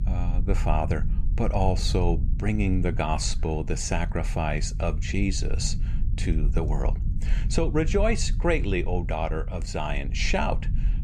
uh, the father but also bringing the gospel the sacrifice of jesus to the world. so rejoice greatly o daughter of zion shout